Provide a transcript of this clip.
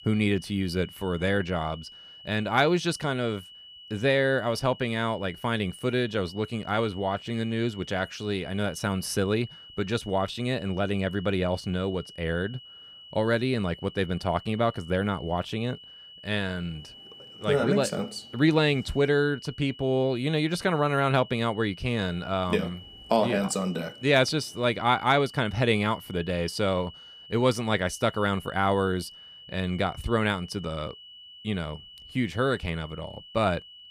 who needed to use it for their jobs. And I was just kind of there. I was helping out, like, finding footage. I was looking, I was watching the news, which actually I know that sounds silly, but just watching it and letting everybody else know what's aired already and like what they've been talking about because they're not watching it. And like yeah, rela- relaying Twitter to people, you know, you're just kind of running around helping out where you can. Um, yeah, all yeah. hands on deck. Yeah, it's just like I, I was kind of heading out for the day, so it wasn't like I stuck around for hours and got thrown out into the, you know, huge hurricane of it all. But